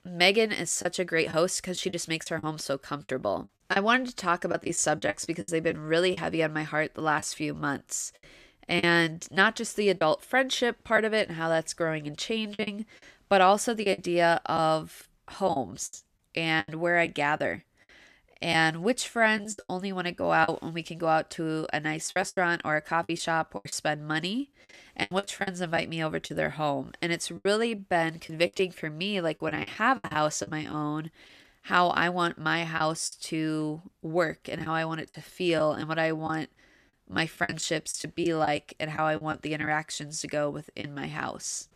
Megan is such a great host because she just makes her home so comfortable. I wanted to talk about these subjects because they've been really heavy on my heart the last few months. And not just the adult friendship part of it and how that's growing and changing, but also the idea of homes and where I gather. And which friends only want to go out when we can go out to a nice restaurant or a coffee shop or spend money? And which friends invite me over to their home? And it's really been convicting for me, like when I have a house of my own, how I want my house to work and how I want it to feel and what I want my friendships to be like and how I want the interactions to go within my house.